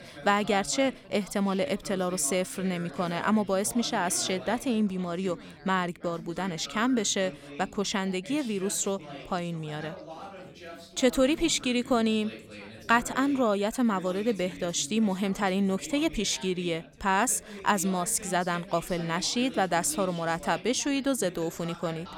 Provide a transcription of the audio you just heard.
و اگرچه احتمال ابتلا رو صفر نمیکنه اما باعث میشه از شدت این بیماری و مرگبار بودنش کم بشه و کشندگی ویروس رو پایین میاره چطوری پیشگیری کنیم قطعا رعایت موارد بهداشتی مهمترین نکته پیشگیریه. پس از ماسک زدن قافل نشید و دست ها رو مرتب بشویید و ضد کنید.